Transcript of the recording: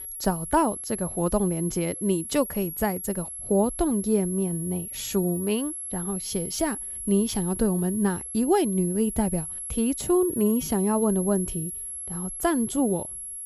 找到这个活动链接，你就可以在这个活动页面内署名，然后写下你想要对我们哪一位女力代表提出你想要问的问题，然后赞助我